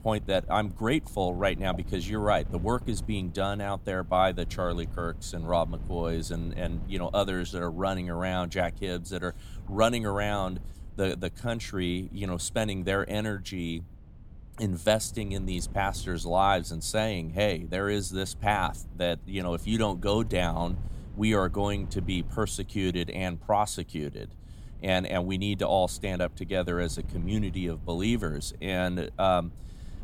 point that I'm grateful right now because you're right; the work is being done out there by the Charlie Kirks and Rob McCoys and and you know others that are running around, Jack Hibbs that are running around the the country you know spending their energy investing in these pastors lives and saying hey there is this path that you know if you don't go down we are going to be persecuted and prosecuted and and we need to all stand up together as a community of believers and um